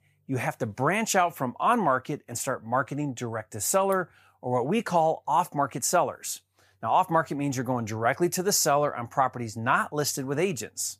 you have to branch out from on market and start marketing direct to seller or what we call off market sellers. Now, off market means you're going directly to the seller on properties not listed with agents.